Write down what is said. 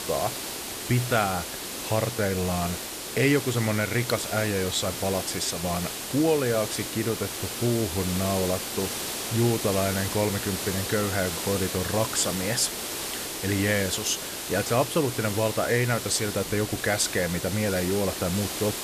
pitää harteillaan ei joku semmoinen rikas äijä jossain palatsissa, vaan kuoliaaksi kidutettu, puuhun naulattu, juutalainen kolmekymppinen köyhä koditon raksamies – Eli Jeesus. Ja että se absoluuttinen valta ei näytä siltä, että joku käskee mitä mieleen juola tai muut